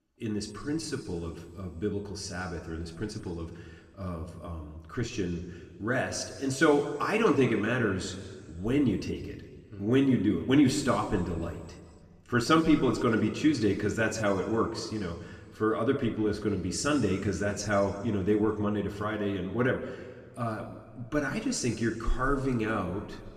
in this principle of, of biblical sabbath or in this principle of, of um, christian rest and so i don't think it matters when you take it mm-hmm. when you do it when you stop in delight for some people it's going to be tuesday because that's how it works you know for other people it's going to be sunday because that's how you know they work monday to friday and whatever uh, but i just think you're carving out